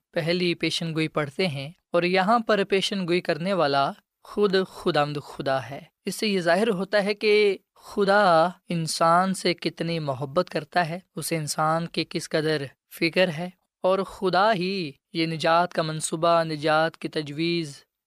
پہلی پیشن گوئی پڑھتے ہیں اور یہاں پر پیشن گوئی کرنے والا خود خدامد خدا ہے اس سے یہ ظاہر ہوتا ہے کہ خدا انسان سے کتنی محبت کرتا ہے اسے انسان کی کس قدر فکر ہے اور خدا ہی یہ نجات کا منصوبہ نجات کی تجویز